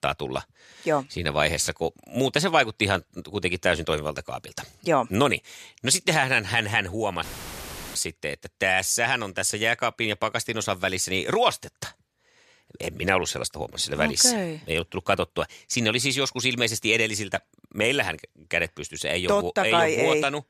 tulla Joo. siinä vaiheessa, kun muuten se vaikutti ihan kuitenkin täysin toimivalta kaapilta. Joo. No sitten hän, hän hän huomasi sitten, että tässä hän on tässä jääkaapin ja pakastin osan välissä niin ruostetta. En minä ollut sellaista huomannut sillä välissä. Okay. Ei ollut tullut katsottua. Sinne oli siis joskus ilmeisesti edellisiltä, meillähän kädet pystyssä ei, jonku, ei ole vuotanut,